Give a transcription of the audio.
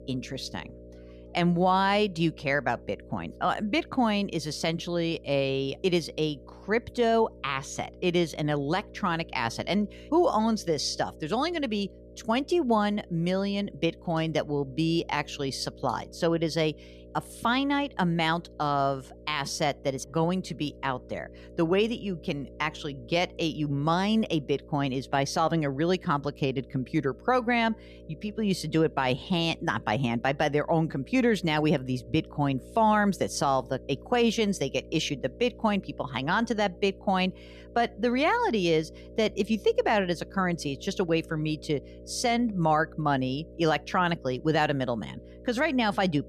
interesting, and why do you care about Bitcoin? Uh, Bitcoin is essentially a it is a crypto asset. It is an electronic asset, and who owns this stuff? There's only going to be twenty one million Bitcoin that will be actually supplied. So, it is a a finite amount of asset that is going to be out there. The way that you can actually get a, you mine a bitcoin is by solving a really complicated computer program. You people used to do it by hand, not by hand, by by their own computers. Now we have these bitcoin farms that solve the equations. They get issued the bitcoin. People hang on to that bitcoin. But the reality is that if you think about it as a currency, it's just a way for me to send Mark money electronically without a middleman. Because right now, if I do